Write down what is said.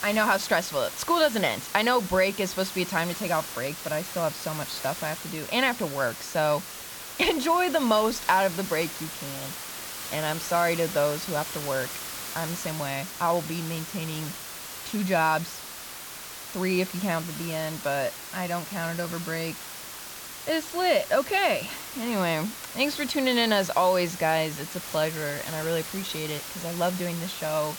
i know how stressful school doesn't end i know break is supposed to be a time to take off break but i still have so much stuff i have to do and i have to work so enjoy the most out of the break you can and i'm sorry to those who have to work i'm the same way i will be maintaining two jobs Three, if you count the D N, but I don't count it over break. It's lit. Okay. Anyway, thanks for tuning in. As always, guys, it's a pleasure, and I really appreciate it because I love doing this show